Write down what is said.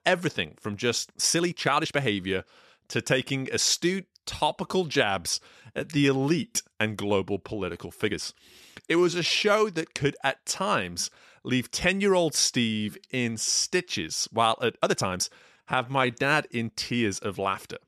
everything from just silly, childish behavior to taking astute, topical jabs at the elite and global political figures. It was a show that could, at times, leave 10 year old Steve in stitches, while at other times, have my dad in tears of laughter.